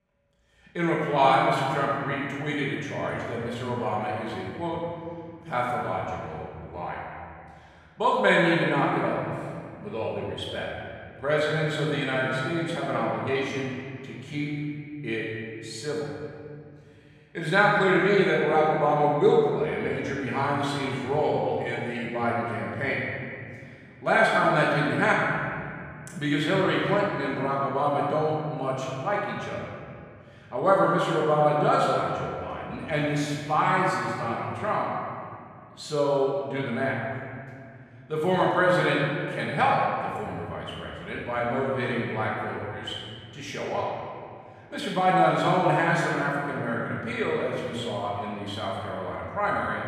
In reply, Mr. Trump retweeted a charge that Mr. Obama is a quote, Pathological liar. Both men need to knock it off with all due respect. Presidents of the United States have an obligation to keep it civil. It is now clear to me that Barack Obama will play a major behind the scenes role in the Biden campaign. Last time that didn't happen because Hillary Clinton and Barack Obama don't much like each other. However, Mr. Obama does like Joe Biden and despises Donald Trump. So, do the math. The former president can help the former vice president by motivating black voters to show up. Mr. Biden on his own has some African American appeal, as we saw in the South Carolina primary,